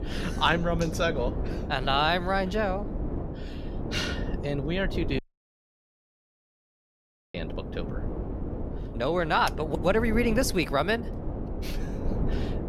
I'm Ruman Segel, and I'm Ryan Joe, and we are two dudes banned booktober. No, we're not. But what are we reading this week, Ruman?